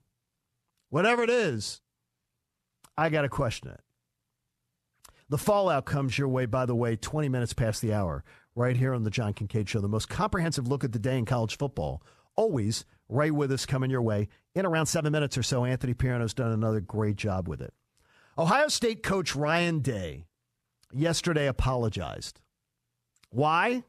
Whatever it is, I got to question it. The fallout comes your way, by the way, 20 minutes past the hour, right here on the John Kincaid Show. The most comprehensive look at the day in college football. Always right with us, coming your way in around seven minutes or so. Anthony Pierano's done another great job with it. Ohio State coach Ryan Day yesterday apologized. Why?